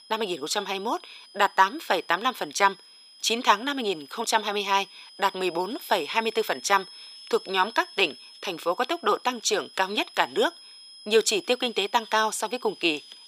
năm 2021 đạt 8,85%, 9 tháng năm 2022 đạt 14,24% thuộc nhóm các tỉnh, thành phố có tốc độ tăng trưởng cao nhất cả nước. Nhiều chỉ tiêu kinh tế tăng cao so với cùng kỳ,